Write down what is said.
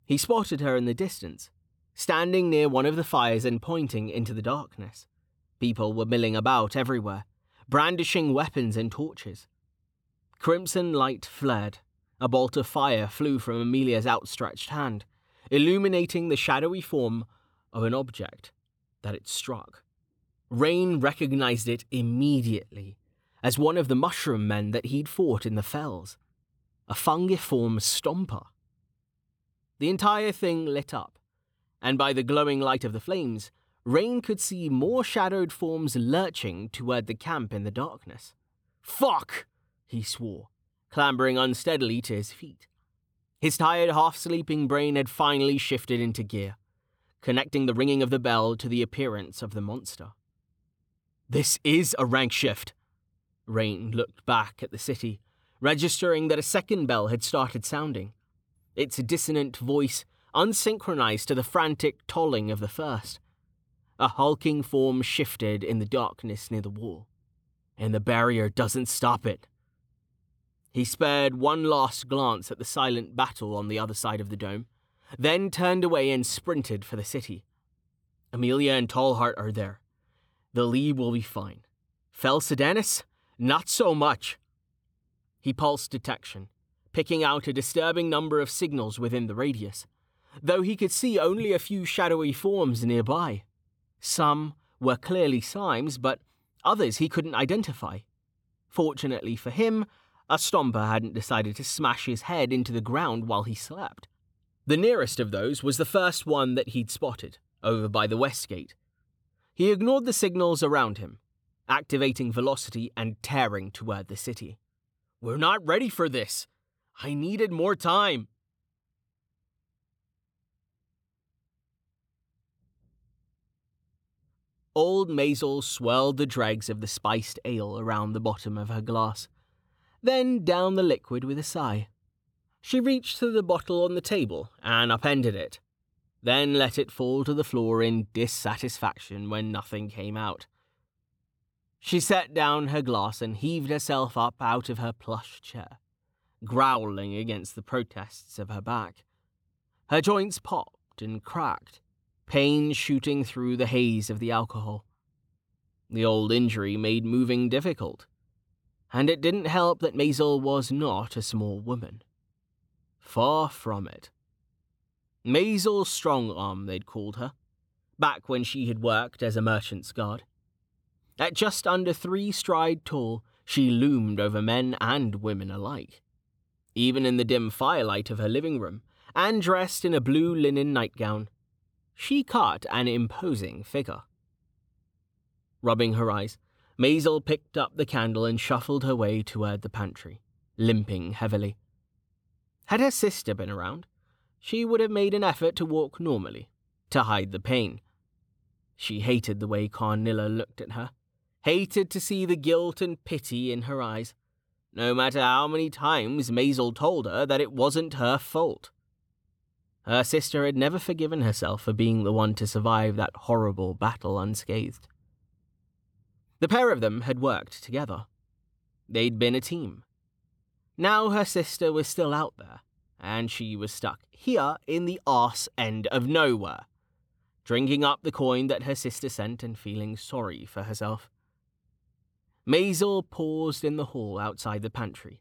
He spotted her in the distance, standing near one of the fires and pointing into the darkness. People were milling about everywhere. Brandishing weapons and torches. Crimson light flared. A bolt of fire flew from Amelia's outstretched hand, illuminating the shadowy form of an object that it struck. Rain recognised it immediately as one of the mushroom men that he'd fought in the fells a fungiform stomper. The entire thing lit up, and by the glowing light of the flames, Rain could see more shadowed forms lurching toward the camp in the darkness. Fuck! he swore, clambering unsteadily to his feet. His tired, half sleeping brain had finally shifted into gear, connecting the ringing of the bell to the appearance of the monster. This is a rank shift. Rain looked back at the city, registering that a second bell had started sounding. Its dissonant voice unsynchronized to the frantic tolling of the first. A hulking form shifted in the darkness near the wall, and the barrier doesn't stop it. He spared one last glance at the silent battle on the other side of the dome, then turned away and sprinted for the city. Amelia and Tallheart are there. The Lee will be fine. Fel Not so much. He pulsed detection, picking out a disturbing number of signals within the radius. Though he could see only a few shadowy forms nearby. Some were clearly slimes, but others he couldn't identify. Fortunately for him, a stomper hadn't decided to smash his head into the ground while he slept. The nearest of those was the first one that he'd spotted over by the west gate. He ignored the signals around him, activating velocity and tearing toward the city. We're not ready for this. I needed more time. old mazel swirled the dregs of the spiced ale around the bottom of her glass then down the liquid with a sigh she reached for the bottle on the table and upended it then let it fall to the floor in dissatisfaction when nothing came out. she set down her glass and heaved herself up out of her plush chair growling against the protests of her back her joints popped and cracked pain shooting through the haze of the alcohol. The old injury made moving difficult and it didn't help that Maisel was not a small woman far from it Maisel strong arm they'd called her back when she had worked as a merchant's guard at just under three stride tall she loomed over men and women alike even in the dim firelight of her living room and dressed in a blue linen nightgown she cut an imposing figure Rubbing her eyes, Maisel picked up the candle and shuffled her way toward the pantry, limping heavily. Had her sister been around, she would have made an effort to walk normally, to hide the pain. She hated the way Carnilla looked at her, hated to see the guilt and pity in her eyes, no matter how many times Maisel told her that it wasn't her fault. Her sister had never forgiven herself for being the one to survive that horrible battle unscathed. The pair of them had worked together. They'd been a team. Now her sister was still out there, and she was stuck here in the arse end of nowhere, drinking up the coin that her sister sent and feeling sorry for herself. Maisel paused in the hall outside the pantry,